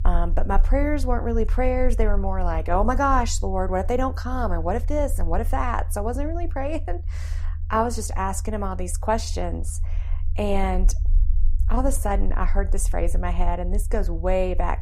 Um, but my prayers weren't really prayers. They were more like, oh my gosh, Lord, what if they don't come? And what if this? And what if that? So I wasn't really praying. I was just asking him all these questions. And all of a sudden, I heard this phrase in my head, and this goes way back